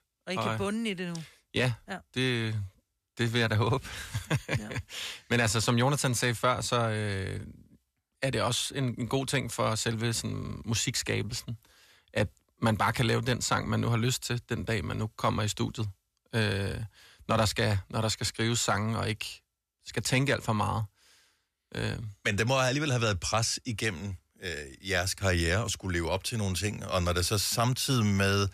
Og I og, kan i det nu? Ja, det, det vil jeg da håbe. Ja. Men altså, som Jonathan sagde før, så øh, er det også en, en god ting for selve sådan, musikskabelsen, at man bare kan lave den sang, man nu har lyst til den dag, man nu kommer i studiet. Øh, når der skal når der skal skrives sange og ikke skal tænke alt for meget. Øh. Men det må alligevel have været pres igennem øh, jeres karriere og skulle leve op til nogle ting. Og når det så samtidig med...